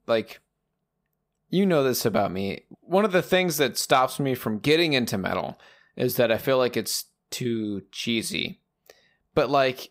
like, you know this about me. One of the things that stops me from getting into metal is that I feel like it's too cheesy. But like